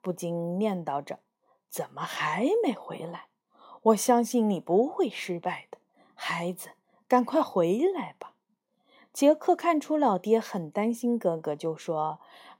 不禁念叨着：“怎么还没回来？”我相信你不会失败的，孩子，赶快回来吧。杰克看出老爹很担心哥哥，就说